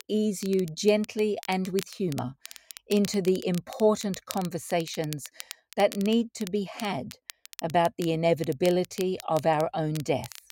ease you gently and with humour into the important conversations that need to be had about the inevitability of our own death